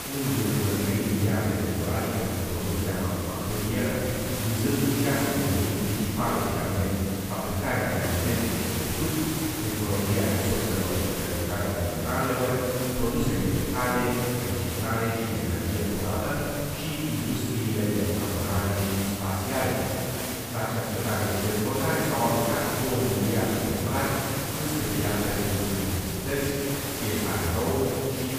1,3 miliarde de dolari pentru producția manufacturieră, vizând șase domenii principale și anume fabricarea de alimente și băuturi, tehnologia resurselor și prelucrarea mineralelor, produse medicale, reciclare și energie curată, și industriile de apărare și spațiale. La cercetare și dezvoltare s-au alocat 2 miliarde de dolari, în special pentru universități, CSIRO și